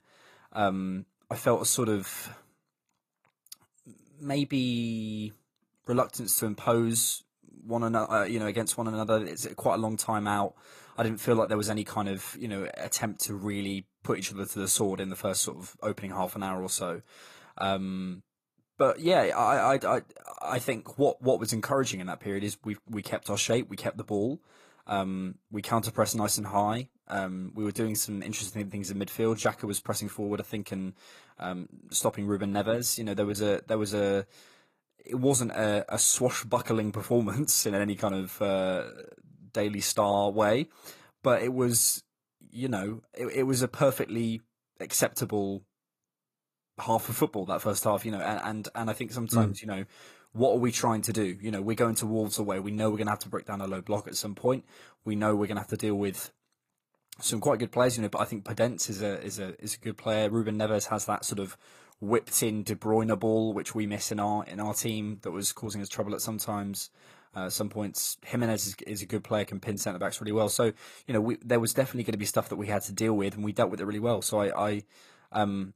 I felt a sort of maybe. Reluctance to impose one another, you know, against one another. It's quite a long time out. I didn't feel like there was any kind of, you know, attempt to really put each other to the sword in the first sort of opening half an hour or so. Um, but yeah, I, I, I, I think what what was encouraging in that period is we we kept our shape, we kept the ball, um, we counter pressed nice and high. Um, we were doing some interesting things in midfield. Jacker was pressing forward, I think, and um, stopping Ruben Nevers. You know, there was a there was a. It wasn't a, a swashbuckling performance in any kind of uh, Daily Star way, but it was, you know, it, it was a perfectly acceptable half of football that first half. You know, and and and I think sometimes mm. you know, what are we trying to do? You know, we're going to Wolves away. We know we're going to have to break down a low block at some point. We know we're going to have to deal with some quite good players. You know, but I think Pedence is a is a is a good player. Ruben Neves has that sort of whipped in De Bruyne ball which we miss in our, in our team that was causing us trouble at some times at uh, some points Jimenez is, is a good player can pin centre-backs really well so you know we, there was definitely going to be stuff that we had to deal with and we dealt with it really well so I, I um,